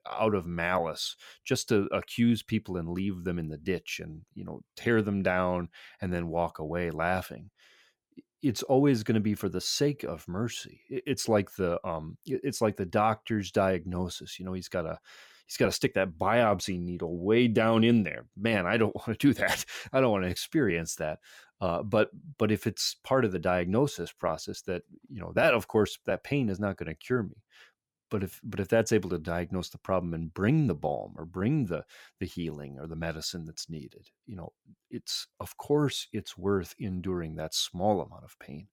out of malice just to accuse people and leave them in the ditch and you know tear them down and then walk away laughing it's always going to be for the sake of mercy it's like the um it's like the doctor's diagnosis you know he's got to he's got to stick that biopsy needle way down in there man i don't want to do that i don't want to experience that uh, but but if it's part of the diagnosis process that you know that of course that pain is not going to cure me but if, but if that's able to diagnose the problem and bring the balm or bring the, the healing or the medicine that's needed you know it's of course it's worth enduring that small amount of pain